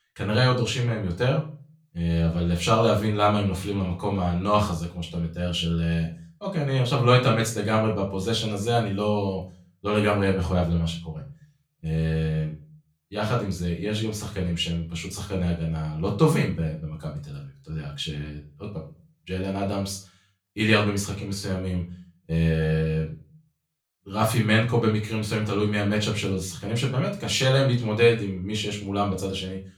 כנראה היו דורשים מהם יותר, אבל אפשר להבין למה הם נופלים למקום הנוח הזה, כמו שאתה מתאר, של... אוקיי, אני עכשיו לא אתאמץ לגמרי בפוזיישן הזה, אני לא, לא לגמרי אהיה מחויב למה שקורה. יחד עם זה, יש גם שחקנים שהם פשוט שחקני הגנה לא טובים במכבי תל אביב. אתה יודע, כש... עוד פעם, ג'לן אדמס, איליארד במשחקים מסוימים, רפי מנקו במקרים מסוימים, תלוי מי המצ'אפ שלו, זה שחקנים שבאמת קשה להם להתמודד עם מי שיש מולם בצד השני,